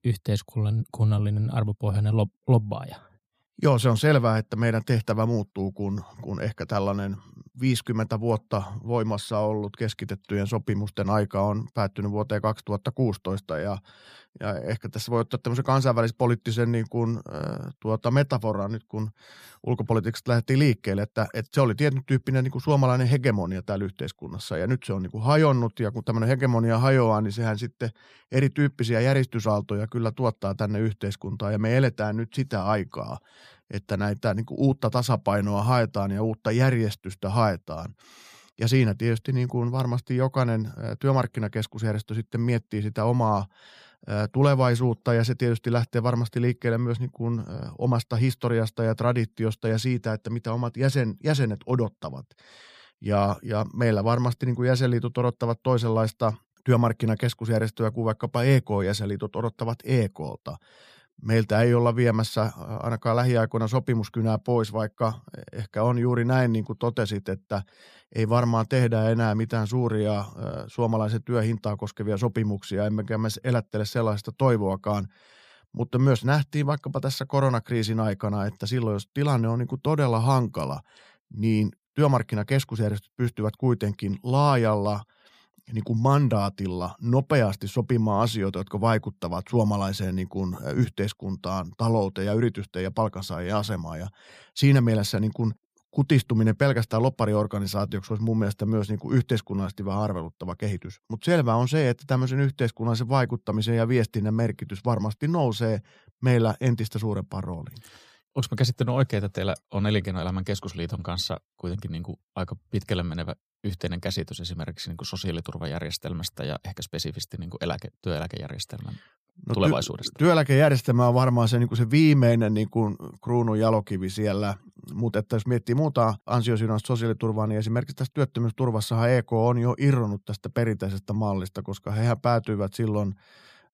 yhteiskunnan kunnallinen arvopohjainen lobbaaja? Joo, se on selvää, että meidän tehtävä muuttuu, kun, kun ehkä tällainen 50 vuotta voimassa ollut keskitettyjen sopimusten aika on päättynyt vuoteen 2016 ja, ja ehkä tässä voi ottaa tämmöisen kansainvälispoliittisen niin kuin, äh, tuota, nyt kun ulkopolitiikasta lähti liikkeelle, että, että, se oli tietyn tyyppinen niin suomalainen hegemonia täällä yhteiskunnassa ja nyt se on niin kuin hajonnut ja kun tämmöinen hegemonia hajoaa, niin sehän sitten erityyppisiä järjestysaltoja kyllä tuottaa tänne yhteiskuntaan ja me eletään nyt sitä aikaa että näitä niin kuin uutta tasapainoa haetaan ja uutta järjestystä haetaan. Laetaan. Ja siinä tietysti niin kuin varmasti jokainen työmarkkinakeskusjärjestö sitten miettii sitä omaa tulevaisuutta ja se tietysti lähtee varmasti liikkeelle myös niin kuin omasta historiasta ja traditiosta ja siitä, että mitä omat jäsen, jäsenet odottavat. Ja, ja, meillä varmasti niin kuin jäsenliitot odottavat toisenlaista työmarkkinakeskusjärjestöä kuin vaikkapa EK-jäsenliitot odottavat EKlta. Meiltä ei olla viemässä ainakaan lähiaikoina sopimuskynää pois, vaikka ehkä on juuri näin, niin kuin totesit, että ei varmaan tehdä enää mitään suuria suomalaisen työhintaa koskevia sopimuksia, emmekä me elättele sellaista toivoakaan. Mutta myös nähtiin vaikkapa tässä koronakriisin aikana, että silloin jos tilanne on niin kuin todella hankala, niin työmarkkinakeskusjärjestöt pystyvät kuitenkin laajalla niin kuin mandaatilla nopeasti sopimaan asioita, jotka vaikuttavat suomalaiseen niin kuin yhteiskuntaan, talouteen ja yritysten ja palkansaajien asemaan. Ja siinä mielessä niin kuin kutistuminen pelkästään loppariorganisaatioksi olisi mun mielestä myös niin kuin yhteiskunnallisesti vähän arveluttava kehitys. Mutta selvää on se, että tämmöisen yhteiskunnallisen vaikuttamisen ja viestinnän merkitys varmasti nousee meillä entistä suurempaan rooliin. Onko mä käsittänyt oikein, että teillä on Elinkeinoelämän keskusliiton kanssa kuitenkin niin kuin aika pitkälle menevä Yhteinen käsitys esimerkiksi sosiaaliturvajärjestelmästä ja ehkä spesifisti työeläkejärjestelmän no, ty- tulevaisuudesta? Työeläkejärjestelmä on varmaan se, niin se viimeinen niin kuin, kruunun jalokivi siellä. Mutta että jos miettii muuta ansiosidonnaista sosiaaliturvaa, niin esimerkiksi tässä työttömyysturvassahan EK on jo irronut tästä perinteisestä mallista, koska hehän päätyivät silloin